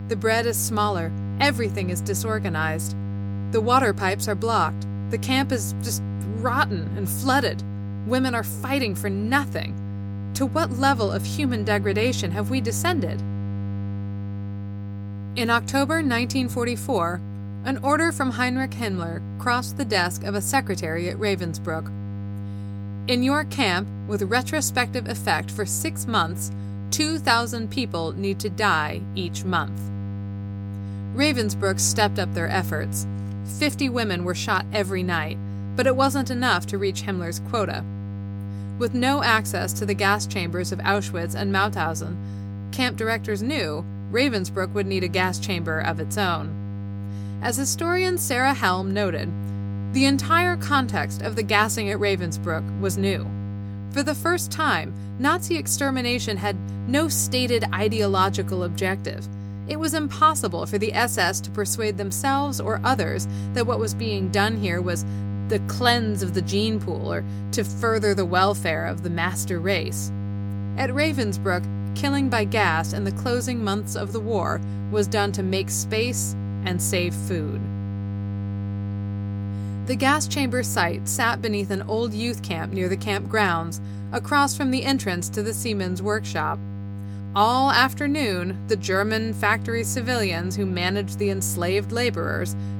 The bread is smaller. Everything is disorganized. The water pipes are blocked. The camp is just rotten and flooded. Women are fighting for nothing. To what level of human degradation have we descended? In October 1944, an order from Heinrich Himmler crossed the desk of a secretary at Ravensbrück. In your camp, with retrospective effect for six months, 2,000 people need to die each month. Ravensbrück stepped up their efforts. 50 women were shot every night, but it wasn't enough to reach Himmler's quota. With no access to the gas chambers of Auschwitz and Mauthausen, camp directors knew Ravensbrück would need a gas chamber of its own. As historian Sarah Helm noted, the entire context of the gassing at Ravensbrück was new. For the first time, Nazi extermination had no stated ideological objective. It was impossible for the SS to persuade themselves or others that what was being done here was the cleanse of the gene pool or to further the welfare of the master race. At Ravensbrück, killing by gas in the closing months of the war was done to make space and save food. The gas chamber site sat beneath an old youth camp near the camp grounds, across from the entrance to the seamen's workshop all afternoon the german factory civilians who managed the enslaved laborers